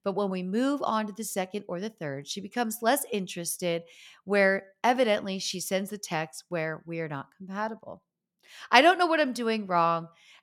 but when we move on to the second or the third she becomes less interested where evidently she sends the text where we are not compatible I don't know what I'm doing wrong.